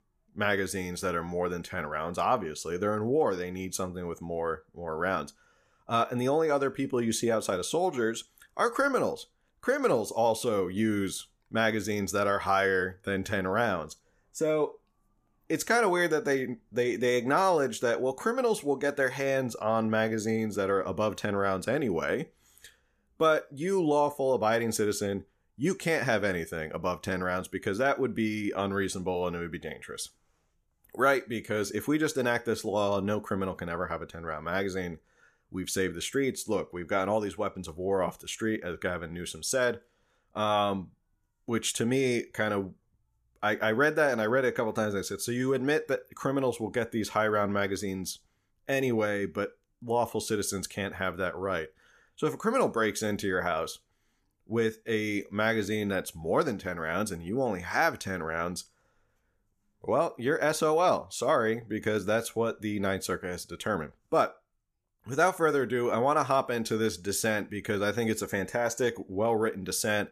magazines that are more than 10 rounds obviously they're in war they need something with more more rounds uh, and the only other people you see outside of soldiers are criminals. Criminals also use magazines that are higher than 10 rounds. So it's kind of weird that they they they acknowledge that well, criminals will get their hands on magazines that are above 10 rounds anyway. But you lawful abiding citizen, you can't have anything above 10 rounds because that would be unreasonable and it would be dangerous. right? Because if we just enact this law, no criminal can ever have a 10 round magazine we've saved the streets look we've gotten all these weapons of war off the street as gavin newsom said um, which to me kind of I, I read that and i read it a couple of times i said so you admit that criminals will get these high round magazines anyway but lawful citizens can't have that right so if a criminal breaks into your house with a magazine that's more than 10 rounds and you only have 10 rounds well you're sol sorry because that's what the ninth circuit has determined but Without further ado, I want to hop into this dissent because I think it's a fantastic, well written dissent.